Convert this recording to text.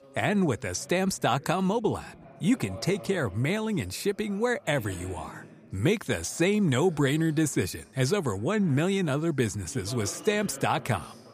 And with the Stamps.com mobile app, you can take care of mailing and shipping wherever you are. Make the same no brainer decision as over 1 million other businesses with Stamps.com.